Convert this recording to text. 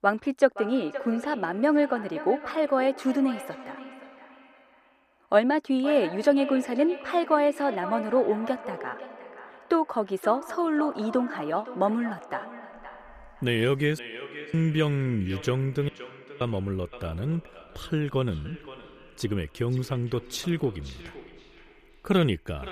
왕필적 등이 군사 만 명을 거느리고 팔거에 주둔해 있었다. 얼마 뒤에 유정의 군사는 팔거에서 남원으로 옮겼다가 또 거기서 서울로 이동하여 머물렀다. 네, 여기에서 총병 유정 등의 군사가 머물렀다는 팔건은 지금의 경상도 칠곡입니다. 그러니까